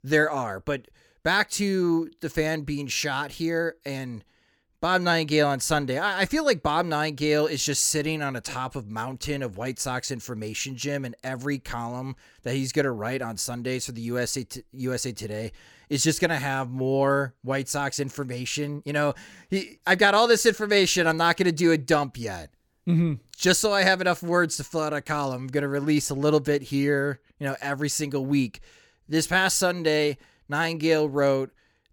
there are. But back to the fan being shot here and Bob Nightingale on Sunday. I, I feel like Bob Nightingale is just sitting on a top of mountain of White Sox information. Jim, and in every column that he's gonna write on Sundays for the USA to, USA Today is just gonna have more White Sox information. You know, he, I've got all this information. I'm not gonna do a dump yet. Mm-hmm. Just so I have enough words to fill out a column. I'm gonna release a little bit here. You know, every single week. This past Sunday, Nightingale wrote.